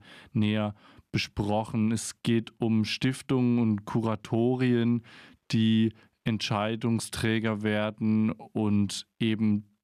näher besprochen. Es geht um Stiftungen und Kuratorien, die Entscheidungsträger werden und eben